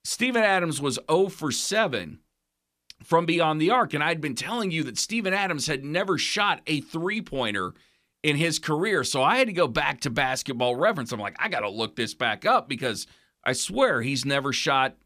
Stephen Adams was 0 for 7 from Beyond the Arc. And I'd been telling you that Stephen Adams had never shot a three pointer in his career. So I had to go back to basketball reference. I'm like, I gotta look this back up because I swear he's never shot